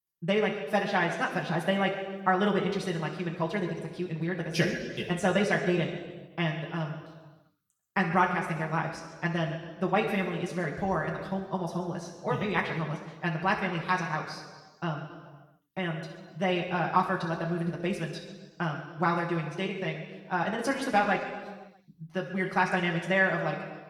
they like fetishize not fetishize they like are a little bit interested in like human culture. They think it's like cute and weird, like a zoo. Sure. Yeah, and so they start dating and um and broadcasting their lives. And then the white family is very poor and like home, almost homeless, or mm-hmm. maybe actually homeless. And the black family has a house. Um, and they uh, offer to let them move into the basement um, while they're doing this dating thing. Uh, and then it's sort of just about like the weird class dynamics there of like